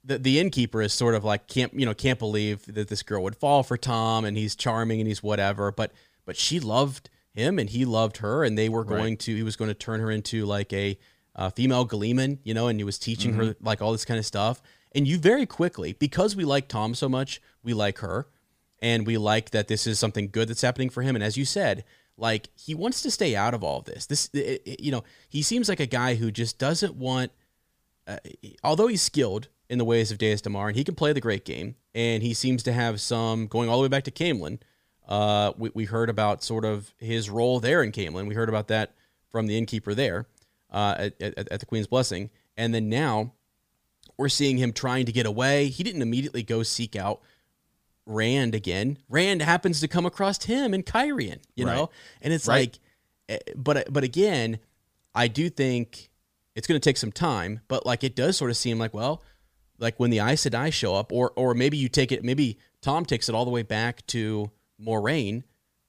the the innkeeper is sort of like can't you know can't believe that this girl would fall for Tom and he's charming and he's whatever but but she loved him and he loved her and they were going right. to he was going to turn her into like a, a female Gleeman, you know and he was teaching mm-hmm. her like all this kind of stuff and you very quickly because we like Tom so much we like her. And we like that this is something good that's happening for him. And as you said, like he wants to stay out of all of this. This, it, it, you know, he seems like a guy who just doesn't want. Uh, he, although he's skilled in the ways of Deas Damar, de and he can play the great game, and he seems to have some going all the way back to Camlin. Uh, we, we heard about sort of his role there in Camlin. We heard about that from the innkeeper there uh, at, at, at the Queen's Blessing, and then now we're seeing him trying to get away. He didn't immediately go seek out. Rand again. Rand happens to come across him and Kyrian, you right. know, and it's right. like, but but again, I do think it's going to take some time. But like, it does sort of seem like, well, like when the Aes Sedai show up, or or maybe you take it, maybe Tom takes it all the way back to Moraine,